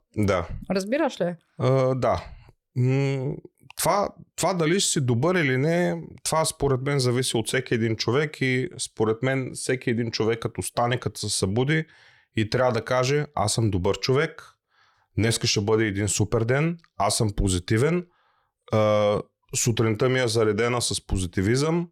Да. Разбираш ли? А, да. М- това, това дали си добър или не, това според мен зависи от всеки един човек и според мен всеки един човек като стане, като се събуди и трябва да каже аз съм добър човек, Днес ще бъде един супер ден, аз съм позитивен, сутринта ми е заредена с позитивизъм,